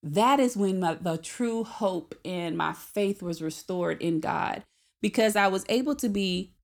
That is when my, the true hope and my faith was restored in God because I was able to be